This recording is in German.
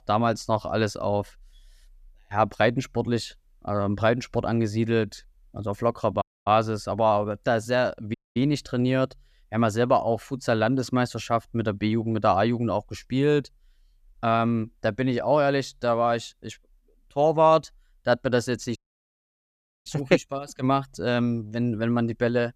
damals noch alles auf ja, breitensportlich, also Breitensport angesiedelt, also auf lockerer Basis. Aber, aber da sehr wenig trainiert. Ich ja, habe mal selber auch Futsal-Landesmeisterschaft mit der B-Jugend, mit der A-Jugend auch gespielt. Ähm, da bin ich auch ehrlich, da war ich, ich Torwart. Da hat mir das jetzt nicht so viel Spaß gemacht, ähm, wenn, wenn man die Bälle